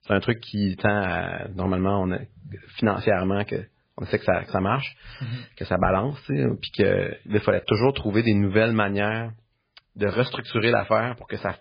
c'est un truc qui, tend à, normalement, on a, financièrement, que, on sait que ça, que ça marche, mm-hmm. que ça balance. puis Il fallait toujours trouver des nouvelles manières. De restructurer l'affaire pour que ça